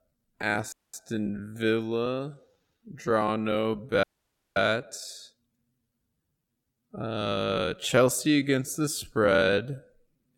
Aston Villa draw no bet. uh Chelsea against the spread,